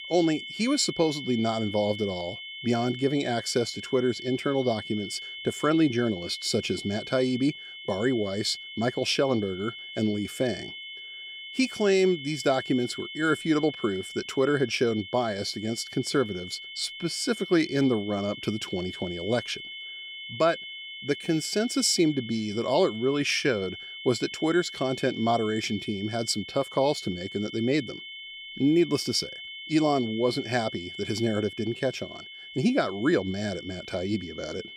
Only, he was supposedly not involved at all, beyond giving access to Twitter's internal documents to friendly journalists such as Matt Taibbi, Bari Weiss, Michael Schellenberger, and Lee Fang. He claimed these documents were irrefutable proof that Twitter had shown bias against conservatives, specifically in the run-up to the 2020 election. But, the consensus seemed to be that all it really showed was that Twitter's content moderation team had some tough calls to make, and that they made them. Needless to say, Elon wasn't happy that his narrative didn't catch on, and he got real mad at Matt Taibbi about it.